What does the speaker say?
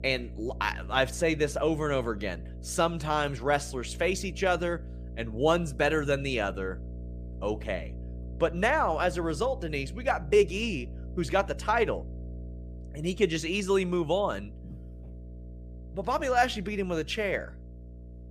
And I, I've say this over and over again. Sometimes wrestlers face each other and one's better than the other. Okay. But now as a result Denise, we got Big E who's got the title and he could just easily move on. But Bobby Lashley beat him with a chair.